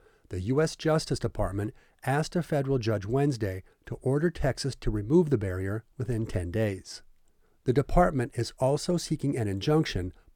The US Justice Department asked a federal judge Wednesday to order Texas to remove the barrier within 10 days. The department is also seeking an injunction